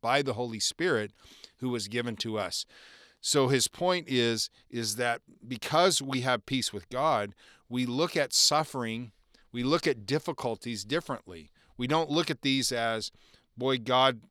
by the Holy Spirit who was given to us. So his point is is that because we have peace with God, we look at suffering, we look at difficulties differently. We don't look at these as boy God